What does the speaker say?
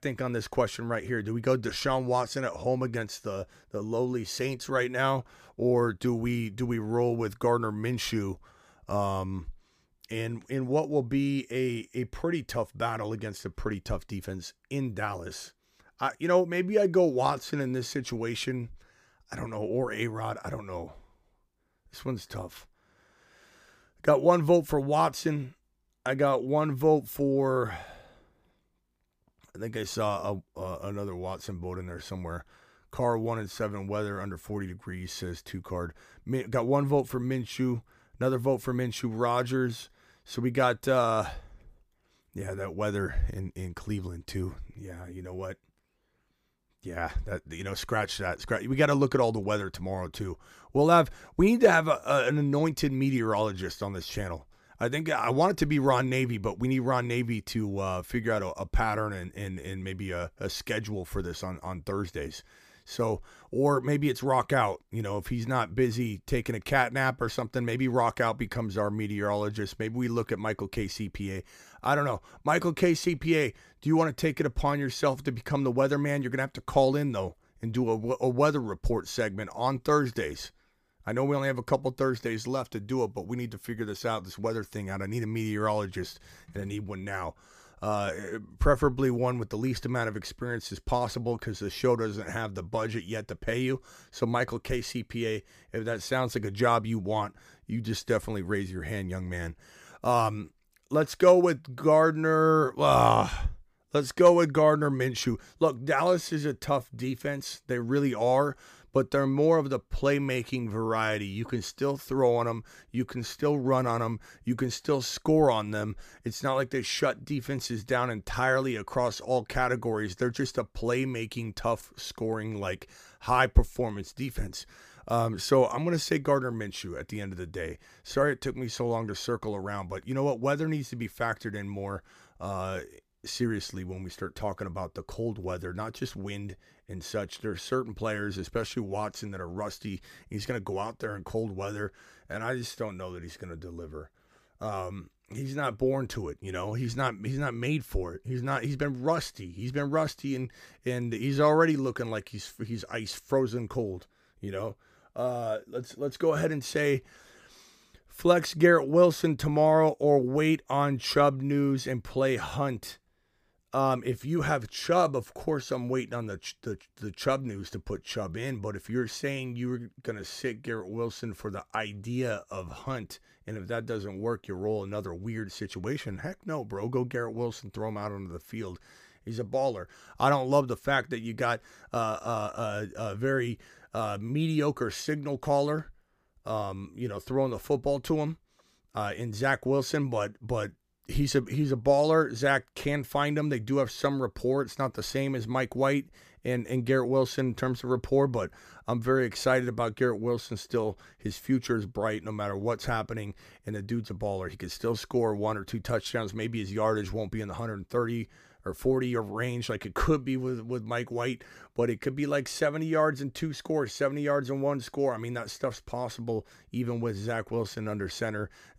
think on this question right here? Do we go Deshaun Watson at home against the, the Lowly Saints right now? Or do we do we roll with Gardner Minshew? Um in and, and what will be a a pretty tough battle against a pretty tough defense in Dallas. I, you know, maybe I go Watson in this situation. I don't know. Or A Rod, I don't know. This one's tough. Got one vote for Watson. I got one vote for I think I saw a, uh, another Watson boat in there somewhere. Car one and seven weather under forty degrees says two card got one vote for Minshew, another vote for Minshew Rogers. So we got uh, yeah that weather in, in Cleveland too. Yeah, you know what? Yeah, that you know scratch that. Scratch We got to look at all the weather tomorrow too. We'll have we need to have a, a, an anointed meteorologist on this channel i think i want it to be ron navy but we need ron navy to uh, figure out a, a pattern and, and, and maybe a, a schedule for this on, on thursdays so or maybe it's rock out you know if he's not busy taking a cat nap or something maybe rock out becomes our meteorologist maybe we look at michael kcpa i don't know michael kcpa do you want to take it upon yourself to become the weatherman? you're going to have to call in though and do a, a weather report segment on thursdays I know we only have a couple Thursdays left to do it, but we need to figure this out, this weather thing out. I need a meteorologist, and I need one now. Uh, preferably one with the least amount of experience as possible because the show doesn't have the budget yet to pay you. So, Michael KCPA, if that sounds like a job you want, you just definitely raise your hand, young man. Um, let's go with Gardner. Ugh. Let's go with Gardner Minshew. Look, Dallas is a tough defense, they really are. But they're more of the playmaking variety. You can still throw on them. You can still run on them. You can still score on them. It's not like they shut defenses down entirely across all categories. They're just a playmaking, tough scoring, like high performance defense. Um, so I'm going to say Gardner Minshew at the end of the day. Sorry it took me so long to circle around, but you know what? Weather needs to be factored in more. Uh, Seriously, when we start talking about the cold weather—not just wind and such—there are certain players, especially Watson, that are rusty. He's going to go out there in cold weather, and I just don't know that he's going to deliver. Um, he's not born to it, you know. He's not—he's not made for it. He's not—he's been rusty. He's been rusty, and, and he's already looking like he's—he's he's ice frozen, cold. You know. Uh, let's let's go ahead and say, flex Garrett Wilson tomorrow, or wait on Chubb news and play Hunt. Um, if you have Chubb, of course, I'm waiting on the, the the Chubb news to put Chubb in. But if you're saying you are going to sit Garrett Wilson for the idea of Hunt, and if that doesn't work, you roll another weird situation, heck no, bro. Go Garrett Wilson, throw him out onto the field. He's a baller. I don't love the fact that you got uh, a, a, a very uh, mediocre signal caller, Um, you know, throwing the football to him in uh, Zach Wilson, but but. He's a he's a baller. Zach can find him. They do have some rapport. It's not the same as Mike White and, and Garrett Wilson in terms of rapport, but I'm very excited about Garrett Wilson still. His future is bright no matter what's happening. And the dude's a baller. He could still score one or two touchdowns. Maybe his yardage won't be in the hundred and thirty or 40 of range, like it could be with with Mike White, but it could be like 70 yards and two scores, 70 yards and one score. I mean, that stuff's possible even with Zach Wilson under center.